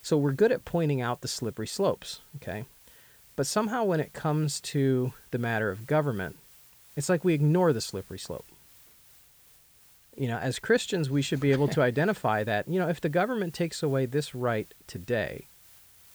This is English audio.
So we're good at pointing out the slippery slopes. Okay, but somehow when it comes to the matter of government, it's like we ignore the slippery slope. You know, as Christians, we should be able to identify that. You know, if the government takes away this right today.